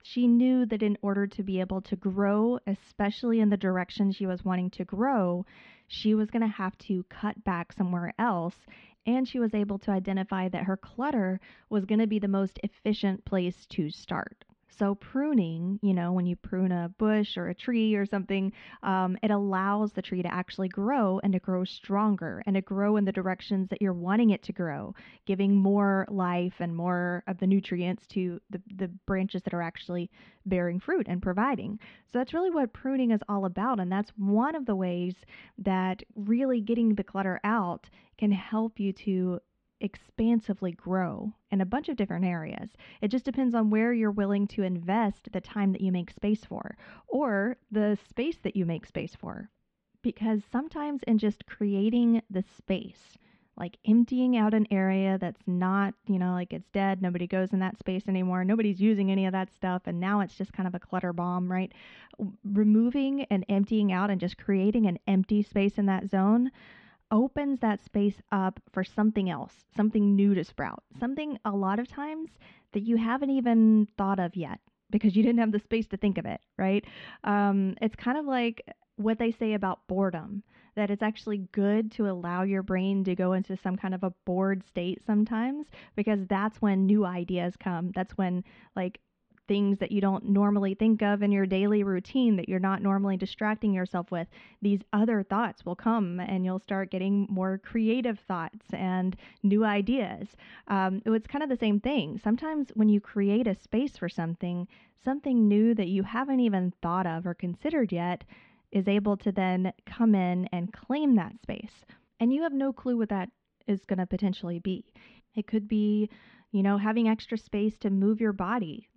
she knew that in order to be able to grow, especially in the direction she was wanting to grow, she was going to have to cut back somewhere else. And she was able to identify that her clutter was going to be the most efficient place to start. So, pruning, you know, when you prune a bush or a tree or something, um, it allows the tree to actually grow and to grow stronger and to grow in the directions that you're wanting it to grow, giving more life and more of the nutrients to the, the branches that are actually bearing fruit and providing. So, that's really what pruning is all about. And that's one of the ways that really getting the clutter out can help you to. Expansively grow in a bunch of different areas. It just depends on where you're willing to invest the time that you make space for or the space that you make space for. Because sometimes, in just creating the space, like emptying out an area that's not, you know, like it's dead, nobody goes in that space anymore, nobody's using any of that stuff, and now it's just kind of a clutter bomb, right? W- removing and emptying out and just creating an empty space in that zone. Opens that space up for something else, something new to sprout, something a lot of times that you haven't even thought of yet because you didn't have the space to think of it, right? Um, it's kind of like what they say about boredom that it's actually good to allow your brain to go into some kind of a bored state sometimes because that's when new ideas come. That's when, like, Things that you don't normally think of in your daily routine that you're not normally distracting yourself with, these other thoughts will come and you'll start getting more creative thoughts and new ideas. Um, it's kind of the same thing. Sometimes when you create a space for something, something new that you haven't even thought of or considered yet is able to then come in and claim that space. And you have no clue what that. Is going to potentially be. It could be, you know, having extra space to move your body